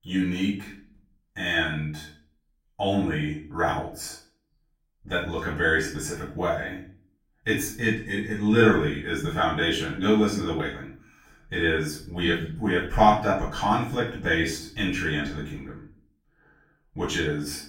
unique and only routes that look a very specific way it's it it, it literally is the foundation go listen to the wailing it is we mm. have we have propped up a conflict based entry into the kingdom which is